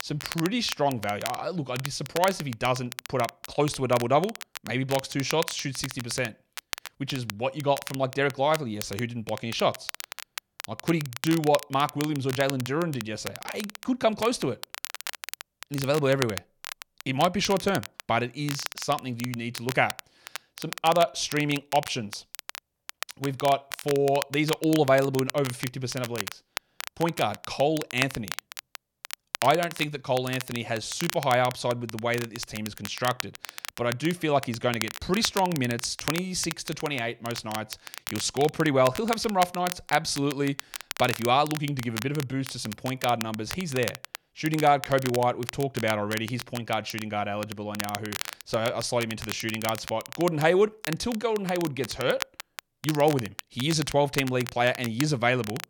some pretty strong value. Uh, look, I'd be surprised if he doesn't put up close to a double double, maybe blocks two shots, shoots 60%, which is what you got from like Derek Lively yesterday, who didn't block any shots. Like, could he do what Mark Williams or Jalen Duran did yesterday? Uh, he could come close to it. And he's available everywhere. It might be short term, but it is something that you need to look at. Some other streaming options. We've got four, these are all available in over 50% of leagues. Point guard, Cole Anthony. I don't think that Cole Anthony has super high upside with the way that this team is constructed, but I do feel like he's going to get pretty strong minutes 26 to 28 most nights. He'll score pretty well. He'll have some rough nights, absolutely. But if you are looking to give a bit of a boost to some point guard numbers, he's there. Shooting guard Kobe White, we've talked about already. He's point guard, shooting guard eligible on Yahoo. So I slot him into the shooting guard spot. Gordon Haywood, until Gordon Haywood gets hurt, you roll with him. He is a 12 team league player and he is available